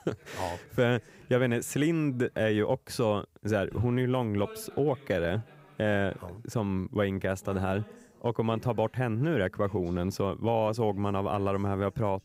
För jag vet inte, Slind är ju också så här, hon är ju långloppsåkare eh, ja. som var inkastad här och om man tar bort henne ur ekvationen, så vad såg man av alla de här vi har